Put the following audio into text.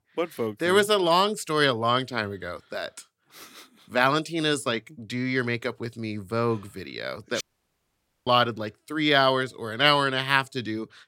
What Vogue? Thing? There was a long story a long time ago that Valentina's like do your makeup with me Vogue video that allotted like three hours or an hour and a half to do.